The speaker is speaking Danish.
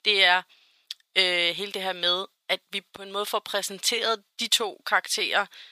det er øh, hele det her med, at vi på en måde får præsenteret de to karakterer